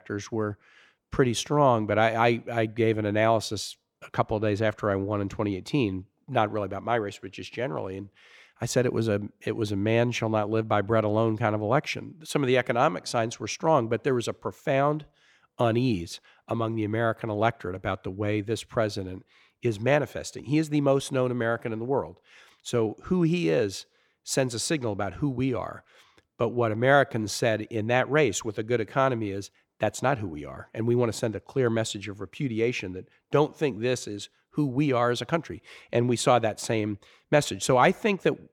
were pretty strong, but I, I, I gave an analysis a couple of days after I won in twenty eighteen, not really about my race, but just generally, and I said it was a it was a man shall not live by bread alone kind of election. Some of the economic signs were strong, but there was a profound unease among the American electorate about the way this president is manifesting. He is the most known American in the world. So who he is sends a signal about who we are. But what Americans said in that race with a good economy is that's not who we are. And we want to send a clear message of repudiation that don't think this is who we are as a country. And we saw that same message. So I think that